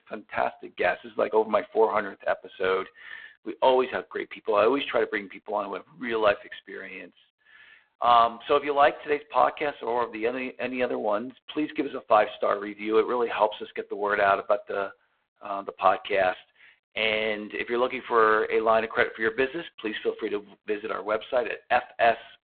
fantastic guests. This is like over my 400th episode. We always have great people. I always try to bring people on who have real life experience. Um, so if you like today's podcast or the any, any other ones, please give us a five star review. It really helps us get the word out about the, uh, the podcast. And if you're looking for a line of credit for your business, please feel free to visit our website at